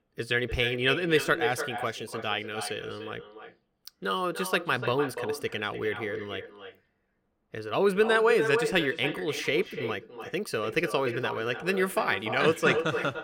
Is there any pain? You know? And they start asking questions to diagnose it. And I'm like, no, just like my bones kind of sticking out weird here. And I'm like, has it always been that way? Is that just how your ankle is shaped? And I'm like, I think so. I think it's always been that way. Like, then you're fine. You know? It's like,